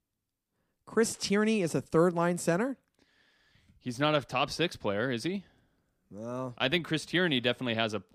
Chris Tierney is a third line center. He's not a top six player, is he? Well. I think Chris Tierney definitely has a,